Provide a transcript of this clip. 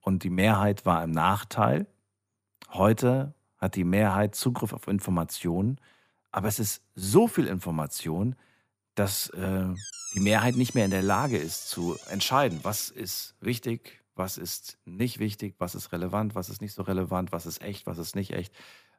und die Mehrheit war im Nachteil. Heute hat die Mehrheit Zugriff auf Informationen, aber es ist so viel Information, dass äh, die Mehrheit nicht mehr in der Lage ist zu entscheiden, was ist wichtig, was ist nicht wichtig, was ist relevant, was ist nicht so relevant, was ist echt, was ist nicht echt.